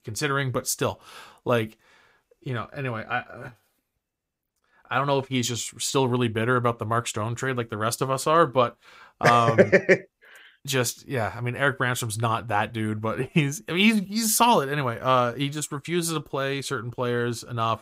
considering but still like you know anyway I uh, I don't know if he's just still really bitter about the Mark Stone trade like the rest of us are, but um, just, yeah, I mean, Eric Branstrom's not that dude, but he's, I mean, he's, he's solid anyway. Uh, he just refuses to play certain players